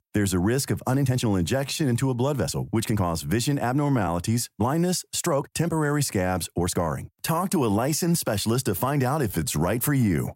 There's a risk of unintentional injection into a blood vessel, which can cause vision abnormalities, blindness, stroke, temporary scabs or scarring. Talk to a licensed specialist to find out if it's right for you.